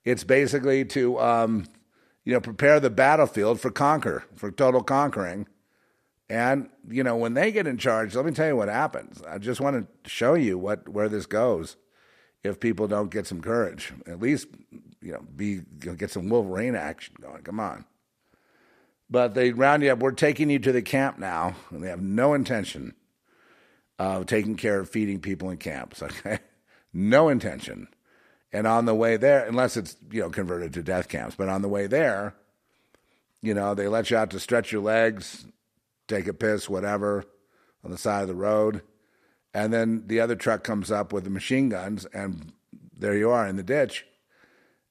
it's basically to, um, you know, prepare the battlefield for conquer, for total conquering. And you know, when they get in charge, let me tell you what happens. I just want to show you what, where this goes if people don't get some courage. At least you know, be get some Wolverine action going. Come on. But they round you up, we're taking you to the camp now, and they have no intention of taking care of feeding people in camps, OK? no intention. And on the way there, unless it's you know converted to death camps, but on the way there, you know, they let you out to stretch your legs, take a piss, whatever, on the side of the road, and then the other truck comes up with the machine guns, and there you are in the ditch.